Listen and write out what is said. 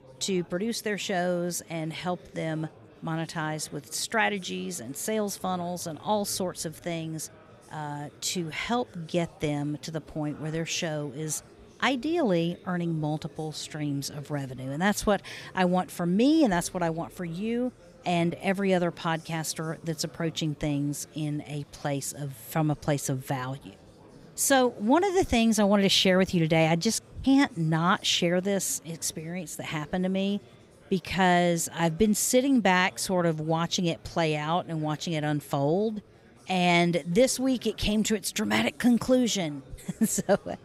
to produce their shows and help them monetize with strategies and sales funnels and all sorts of things uh, to help get them to the point where their show is ideally earning multiple streams of revenue. And that's what I want for me, and that's what I want for you, and every other podcaster that's approaching things in a place of, from a place of value. So one of the things I wanted to share with you today, I just can't not share this experience that happened to me, because I've been sitting back, sort of watching it play out and watching it unfold. And this week, it came to its dramatic conclusion. so,